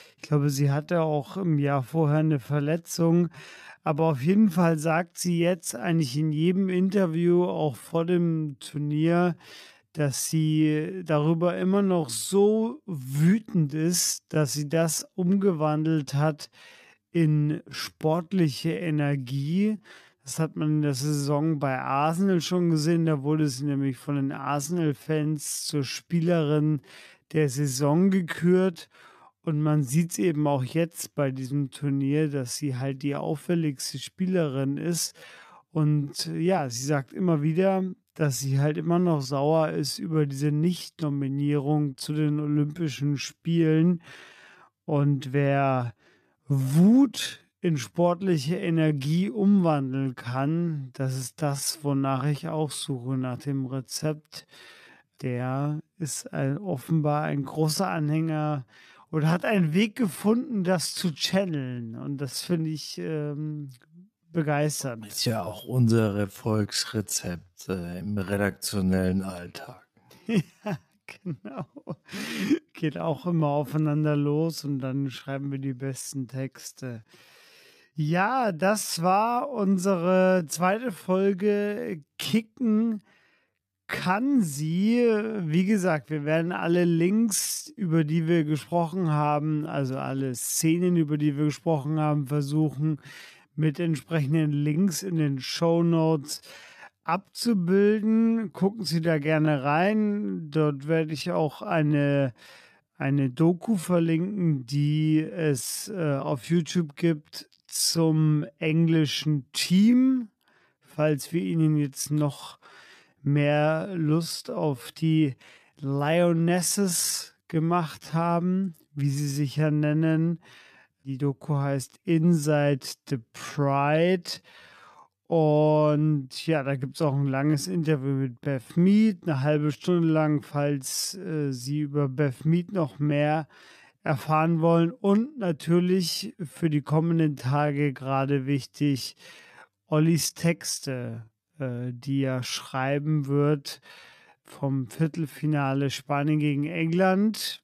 Ich glaube, sie hatte auch im Jahr vorher eine Verletzung. Aber auf jeden Fall sagt sie jetzt eigentlich in jedem Interview, auch vor dem Turnier, dass sie darüber immer noch so wütend ist, dass sie das umgewandelt hat in sportliche Energie. Das hat man in der Saison bei Arsenal schon gesehen. Da wurde sie nämlich von den Arsenal-Fans zur Spielerin der Saison gekürt. Und man sieht es eben auch jetzt bei diesem Turnier, dass sie halt die auffälligste Spielerin ist. Und ja, sie sagt immer wieder, dass sie halt immer noch sauer ist über diese nicht zu den Olympischen Spielen. Und wer. Wut in sportliche Energie umwandeln kann, das ist das, wonach ich auch suche nach dem Rezept. Der ist ein, offenbar ein großer Anhänger und hat einen Weg gefunden, das zu channeln. Und das finde ich ähm, begeisternd. Das ist ja auch unser Volksrezepte im redaktionellen Alltag. Ja, genau. Geht auch immer aufeinander los und dann schreiben wir die besten Texte. Ja, das war unsere zweite Folge Kicken. Kann sie, wie gesagt, wir werden alle Links, über die wir gesprochen haben, also alle Szenen, über die wir gesprochen haben, versuchen mit entsprechenden Links in den Show Notes abzubilden. Gucken Sie da gerne rein. Dort werde ich auch eine, eine Doku verlinken, die es auf YouTube gibt zum englischen Team, falls wir Ihnen jetzt noch mehr Lust auf die Lionesses gemacht haben, wie sie sich ja nennen. Die Doku heißt Inside the Pride. Und ja, da gibt es auch ein langes Interview mit Beth Mead, eine halbe Stunde lang, falls Sie über Beth Mead noch mehr erfahren wollen. Und natürlich für die kommenden Tage gerade wichtig Ollis Texte, die er schreiben wird vom Viertelfinale Spanien gegen England.